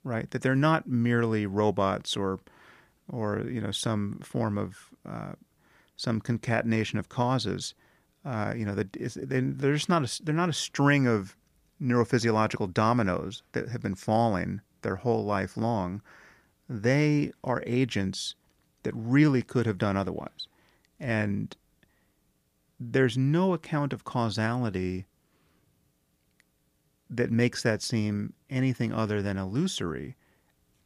right? That they're not merely robots, or, or you know, some form of uh, some concatenation of causes. Uh, you know, that is, they're just not. A, they're not a string of neurophysiological dominoes that have been falling their whole life long they are agents that really could have done otherwise. And there's no account of causality that makes that seem anything other than illusory.